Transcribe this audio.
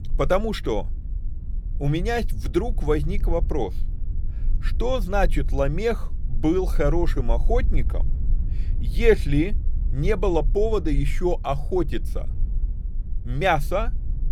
Потому что у меня вдруг возник вопрос. Что значит ламех был хорошим охотником, если не было повода еще охотиться мясо,